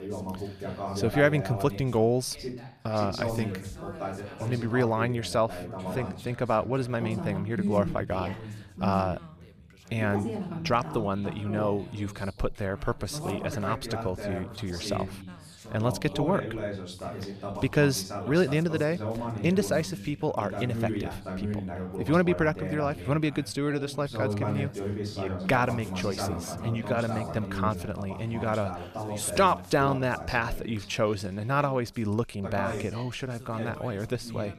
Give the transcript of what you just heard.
So if you're having conflicting goals, uh, I think maybe realign yourself. Think, think about what is my main thing. I'm here to glorify God, uh, and drop the one that you know you've kind of put there purposely as an obstacle to to yourself. And let's get to work, because really at the end of the day, indecisive people are ineffective people. If you want to be productive with your life, if you want to be a good steward of this life God's given you, you got to make choices and you got to make them confidently. And you got to stop down that path that you've chosen and not always be looking back at, oh, should I have gone that way or this way?